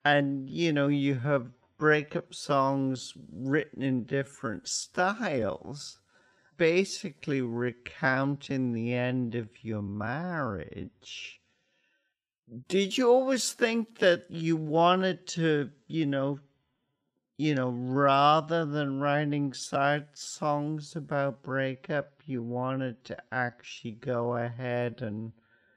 and you know you have breakup songs written in different styles basically recounting the end of your marriage did you always think that you wanted to you know you know rather than writing side songs about breakup you wanted to actually go ahead and